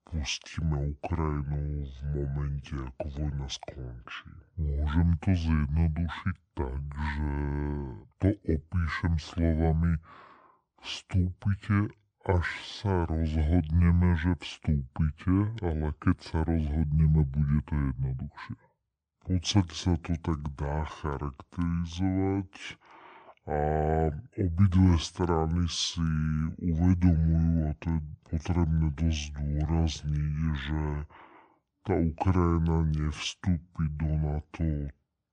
pustíme Ukrajinu v momente, ako vojna skončí. Môžem to zjednodušiť tak, že to opíšem slovami. Vstúpite, až sa rozhodneme, že vstúpite, ale keď sa rozhodneme, bude to jednoduchšie. V podstate sa to tak dá charakterizovať a obidve strany si uvedomujú, a to je potrebné dosť dôrazniť, že tá Ukrajina nevstúpi do NATO